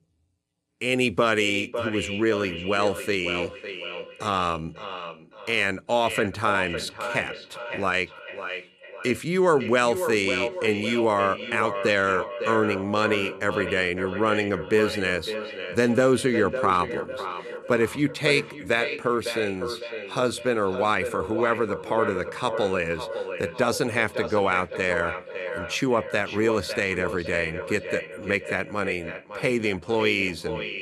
anybody who was really wealthy, um, and oftentimes kept, like if you are wealthy and you are out there earning money every day and you're running a business, then those are your problems. But if you take that person's husband or wife or whoever the part of the couple is that doesn't have to go out there and chew up that real estate every day and get the, make that money and pay the employees and